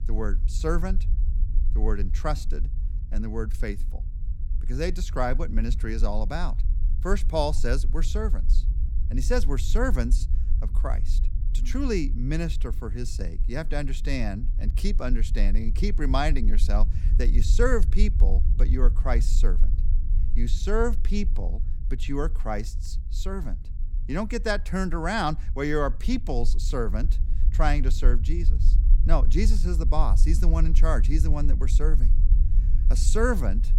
the word servant, the word entrusted, and the word faithful, because they describe what ministry is all about. First, Paul says we're servants, and he says we're servants of Christ. To truly minister for his sake, you have to understand and keep understanding and keep reminding yourself that you serve people, but you are Christ's servant. You serve people, but you are Christ's servant. You don't get that turned around where you're a people's servant trying to serve Jesus. No, Jesus is the boss. He's the one in charge. He's the one that we're serving. A servant